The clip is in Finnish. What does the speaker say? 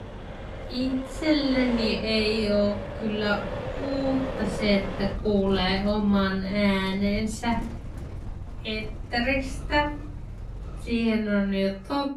Itselleni ei ole kyllä uutta se, että kuulee oman äänensä etteristä, siihen on jo